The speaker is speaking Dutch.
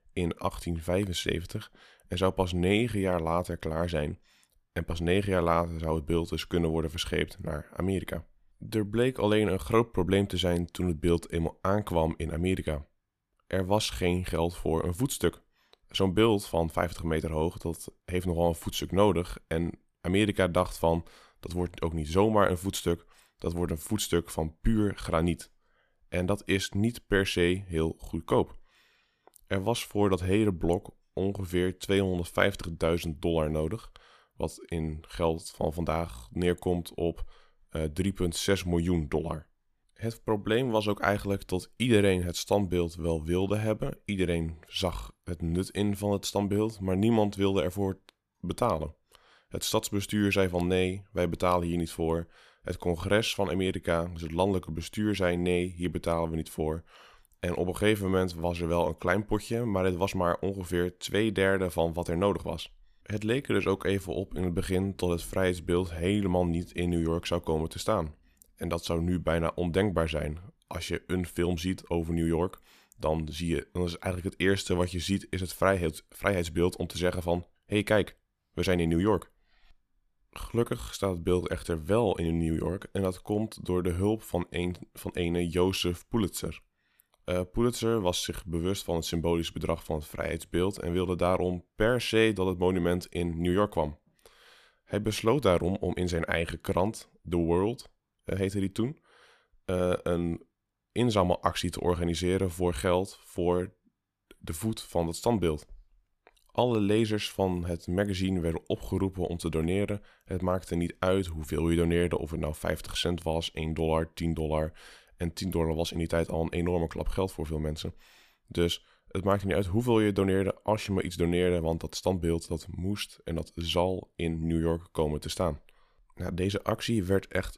en zou pas negen jaar later klaar zijn. En pas negen jaar later zou het beeld dus kunnen worden verscheept naar Amerika. Er bleek alleen een groot probleem te zijn toen het beeld eenmaal aankwam in Amerika. Er was geen geld voor een voetstuk. Zo'n beeld van 50 meter hoog, dat heeft nogal een voetstuk nodig. En Amerika dacht van, dat wordt ook niet zomaar een voetstuk, dat wordt een voetstuk van puur graniet. En dat is niet per se heel goedkoop. Er was voor dat hele blok ongeveer 250.000 dollar nodig, wat in geld van vandaag neerkomt op. 3,6 miljoen dollar. Het probleem was ook eigenlijk dat iedereen het standbeeld wel wilde hebben. Iedereen zag het nut in van het standbeeld, maar niemand wilde ervoor betalen. Het stadsbestuur zei van nee, wij betalen hier niet voor. Het congres van Amerika, dus het landelijke bestuur, zei nee, hier betalen we niet voor. En op een gegeven moment was er wel een klein potje, maar het was maar ongeveer twee derde van wat er nodig was. Het leek er dus ook even op in het begin dat het vrijheidsbeeld helemaal niet in New York zou komen te staan. En dat zou nu bijna ondenkbaar zijn. Als je een film ziet over New York, dan zie je, dan is eigenlijk het eerste wat je ziet is het vrijheidsbeeld om te zeggen van Hey kijk, we zijn in New York. Gelukkig staat het beeld echter wel in New York en dat komt door de hulp van een van ene Jozef Pulitzer. Uh, Pulitzer was zich bewust van het symbolisch bedrag van het vrijheidsbeeld en wilde daarom per se dat het monument in New York kwam. Hij besloot daarom om in zijn eigen krant, The World, heette hij toen, uh, een inzamelactie te organiseren voor geld voor de voet van het standbeeld. Alle lezers van het magazine werden opgeroepen om te doneren. Het maakte niet uit hoeveel je doneerde, of het nou 50 cent was, 1 dollar, 10 dollar. En 10 dollar was in die tijd al een enorme klap geld voor veel mensen. Dus het maakt niet uit hoeveel je doneerde. Als je maar iets doneerde. Want dat standbeeld dat moest en dat zal in New York komen te staan. Nou, deze actie werd echt